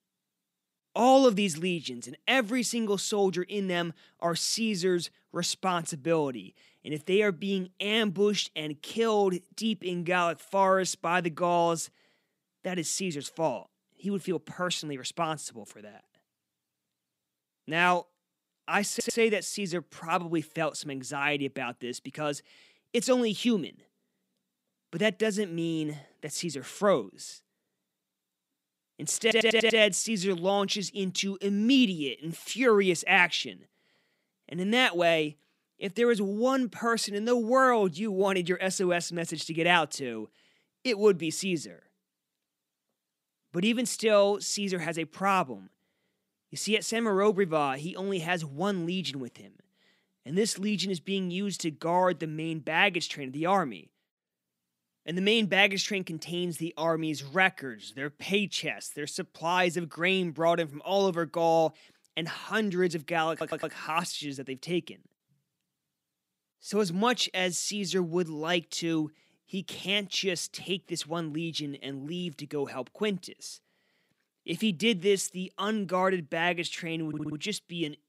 All of these legions and every single soldier in them are Caesar's responsibility. And if they are being ambushed and killed deep in Gallic forests by the Gauls, that is Caesar's fault. He would feel personally responsible for that. Now, I say that Caesar probably felt some anxiety about this because it's only human. But that doesn't mean that Caesar froze. Instead, Caesar launches into immediate and furious action, and in that way, if there was one person in the world you wanted your SOS message to get out to, it would be Caesar. But even still, Caesar has a problem. You see, at Samarobriva, he only has one legion with him, and this legion is being used to guard the main baggage train of the army. And the main baggage train contains the army's records, their pay chests, their supplies of grain brought in from all over Gaul, and hundreds of Gallic hostages that they've taken. So, as much as Caesar would like to, he can't just take this one legion and leave to go help Quintus. If he did this, the unguarded baggage train would just be an